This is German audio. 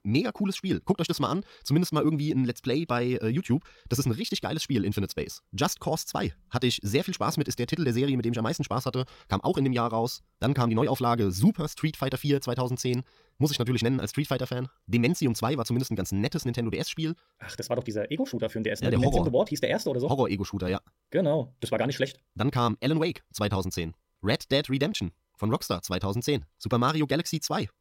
mega cooles Spiel. Guckt euch das mal an. Zumindest mal irgendwie ein Let's Play bei äh, YouTube. Das ist ein richtig geiles Spiel, Infinite Space. Just Cause 2 hatte ich sehr viel Spaß mit ist der Titel der Serie mit dem ich am meisten Spaß hatte, kam auch in dem Jahr raus. Dann kam die Neuauflage Super Street Fighter 4 2010 muss ich natürlich nennen als Street Fighter Fan. Dementium 2 war zumindest ein ganz nettes Nintendo DS Spiel. Ach, das war doch dieser Ego Shooter für ein DS, ne? ja, Dementium the Ward hieß der erste oder so. Horror Ego Shooter, ja. Genau. Das war gar nicht schlecht. Dann kam Alan Wake 2010 Red Dead Redemption von Rockstar 2010 Super Mario Galaxy 2